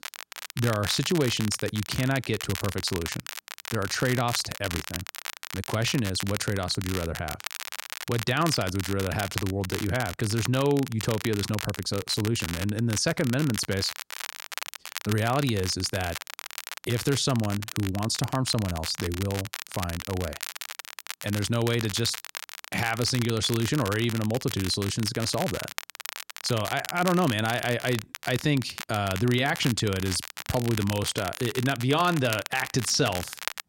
there are situations that you cannot get to a perfect solution. There are trade offs to everything. And the question is, what trade offs would you rather have? What downsides would you rather have to the world that you have? Because there's no utopia. There's no perfect so- solution. And in the second amendment space, the reality is is that. If there's someone who wants to harm someone else, they will find a way. And there's no way to just have a singular solution or even a multitude of solutions that's going to solve that. So I, I don't know, man. I I, I think uh, the reaction to it is probably the most, uh, it, not beyond the act itself,